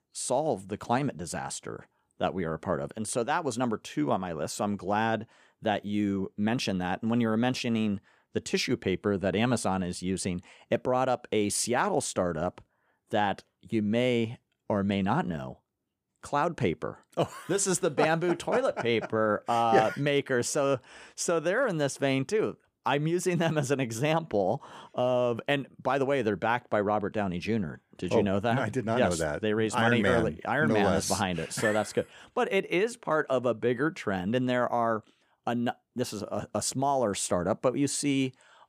solve the climate disaster that we are a part of. And so that was number two on my list. So I'm glad that you mentioned that. And when you were mentioning, the tissue paper that Amazon is using, it brought up a Seattle startup that you may or may not know, Cloud Paper. Oh. This is the bamboo toilet paper uh, yeah. maker. So so they're in this vein too. I'm using them as an example of – and by the way, they're backed by Robert Downey Jr. Did oh, you know that? I did not yes, know that. They raised Iron money Man, early. Iron no Man less. is behind it. So that's good. but it is part of a bigger trend and there are an- – this is a, a smaller startup but you see